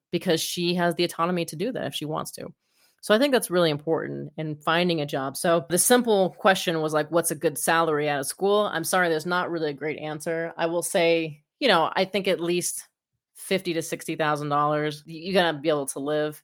because she has the autonomy to do that if she wants to. So I think that's really important in finding a job. So the simple question was like, what's a good salary out of school? I'm sorry, there's not really a great answer. I will say, you know, I think at least fifty to sixty thousand dollars, you're gonna be able to live.